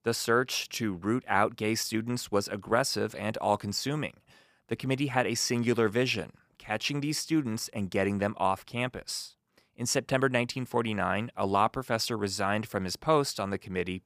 The search to root out gay students was aggressive and all consuming. The committee had a singular vision catching these students and getting them off campus. In September 1949, a law professor resigned from his post on the committee